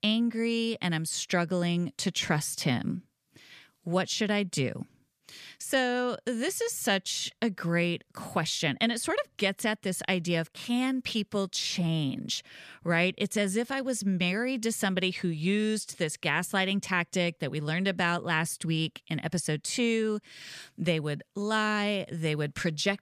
angry and I'm struggling to trust him. What should I do? So, this is such a great question. And it sort of gets at this idea of can people change, right? It's as if I was married to somebody who used this gaslighting tactic that we learned about last week in episode two. They would lie, they would